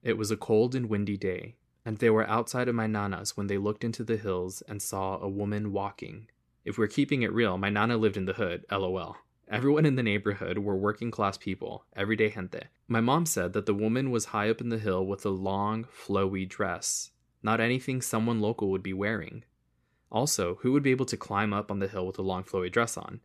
It was a cold and windy day, and they were outside of my nana's when they looked into the hills and saw a woman walking. If we're keeping it real, my nana lived in the hood, lol. Everyone in the neighborhood were working class people, everyday gente. My mom said that the woman was high up in the hill with a long, flowy dress, not anything someone local would be wearing. Also, who would be able to climb up on the hill with a long, flowy dress on?